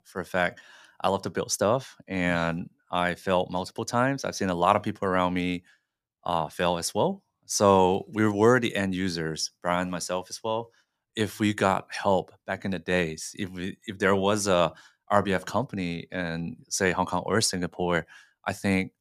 for a fact I love to build stuff and I failed multiple times. I've seen a lot of people around me uh, fail as well. So we were the end users, Brian, myself as well. If we got help back in the days, if, we, if there was a RBF company in say Hong Kong or Singapore, I think